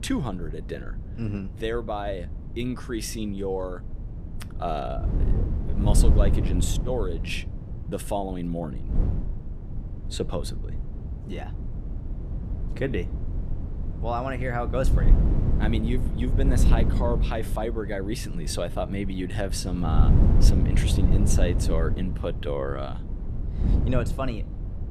200 at dinner, mm-hmm. thereby increasing your uh, muscle glycogen storage. The following morning, supposedly. Yeah. Could be. Well, I want to hear how it goes for you. I mean, you've, you've been this high carb, high fiber guy recently. So I thought maybe you'd have some, uh, some interesting insights or input or. Uh... You know, it's funny.